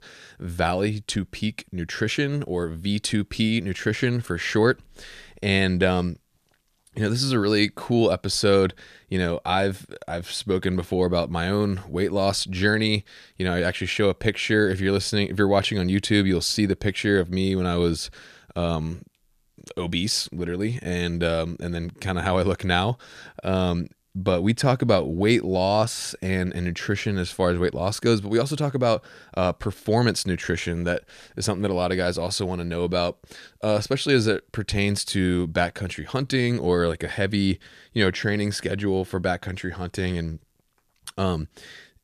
Valley to Peak Nutrition or V2P Nutrition for short. And um, you know this is a really cool episode you know i've i've spoken before about my own weight loss journey you know i actually show a picture if you're listening if you're watching on youtube you'll see the picture of me when i was um obese literally and um and then kind of how i look now um but we talk about weight loss and, and nutrition as far as weight loss goes. But we also talk about uh, performance nutrition, that is something that a lot of guys also want to know about, uh, especially as it pertains to backcountry hunting or like a heavy, you know, training schedule for backcountry hunting. And um,